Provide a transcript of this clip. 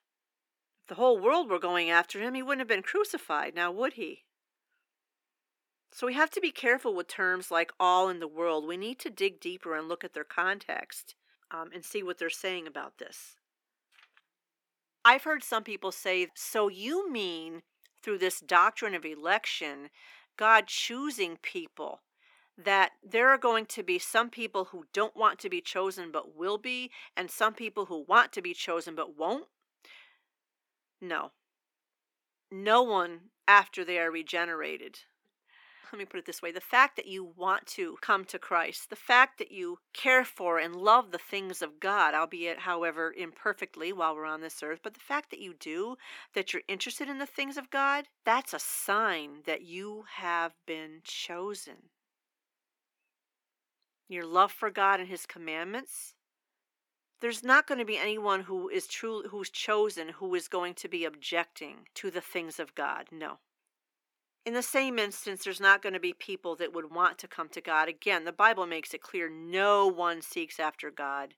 If the whole world were going after him, he wouldn't have been crucified now, would he? So we have to be careful with terms like all in the world. We need to dig deeper and look at their context um, and see what they're saying about this. I've heard some people say so you mean through this doctrine of election, God choosing people. That there are going to be some people who don't want to be chosen but will be, and some people who want to be chosen but won't. No, no one after they are regenerated. Let me put it this way the fact that you want to come to Christ, the fact that you care for and love the things of God, albeit, however, imperfectly while we're on this earth, but the fact that you do, that you're interested in the things of God, that's a sign that you have been chosen your love for God and his commandments there's not going to be anyone who is true who's chosen who is going to be objecting to the things of God no in the same instance there's not going to be people that would want to come to God again the bible makes it clear no one seeks after God